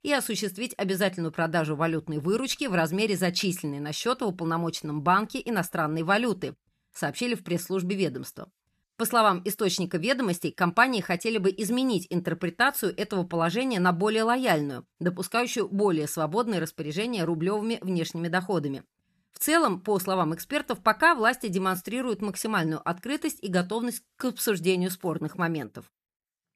и осуществить обязательную продажу валютной выручки в размере зачисленной на счет в уполномоченном банке иностранной валюты, сообщили в пресс-службе ведомства. По словам источника ведомостей, компании хотели бы изменить интерпретацию этого положения на более лояльную, допускающую более свободное распоряжение рублевыми внешними доходами. В целом, по словам экспертов, пока власти демонстрируют максимальную открытость и готовность к обсуждению спорных моментов.